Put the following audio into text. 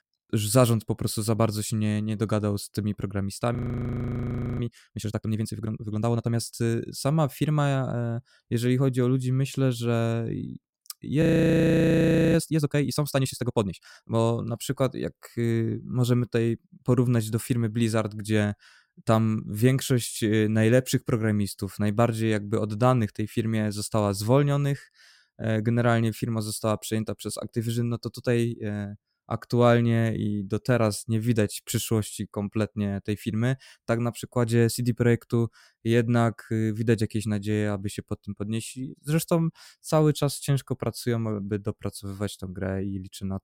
zarząd po prostu za bardzo się nie, nie dogadał z tymi programistami. Myślę, że tak to mniej więcej wygr- wyglądało, natomiast sama firma, jeżeli chodzi o ludzi, myślę, że jest, jest okej okay i są w stanie się z tego podnieść, bo na przykład jak możemy tutaj porównać do firmy Blizzard, gdzie tam większość najlepszych programistów, najbardziej jakby oddanych tej firmie została zwolnionych, generalnie firma została przejęta przez Activision, no to tutaj aktualnie i do teraz nie widać przyszłości kompletnie tej firmy, tak na przykładzie CD Projektu jednak widać jakieś nadzieje, aby się pod tym podnieśli, zresztą cały czas ciężko pracują, aby dopracowywać tę grę i liczę na